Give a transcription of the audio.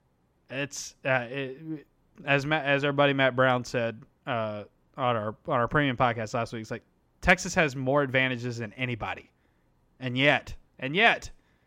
it's uh, it, as Matt, as our buddy Matt Brown said uh on our on our premium podcast last week it's like texas has more advantages than anybody and yet and yet,